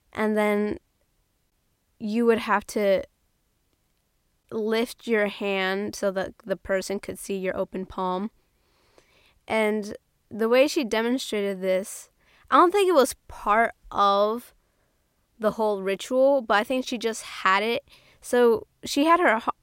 And then you would have to lift your hand so that the person could see your open palm. And the way she demonstrated this i don't think it was part of the whole ritual but i think she just had it so she had her